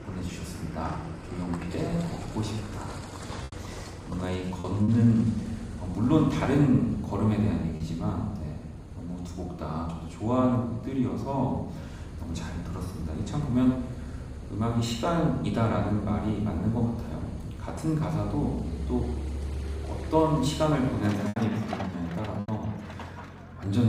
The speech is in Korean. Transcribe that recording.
보내주셨습니다. 조용필의 걷고 싶다. 네. 뭔가 이 걷는 물론 다른 걸음에 대한 얘기지만 네. 너무 두곡다 저도 좋아하는 곡들이어서 너무 잘 들었습니다. 이참 보면. 음악이 시간이다 라는 말이 맞는 것 같아요. 같은 가사도, 네, 또, 어떤 시간을 보낸 사람이 부르느냐에 따라서 완전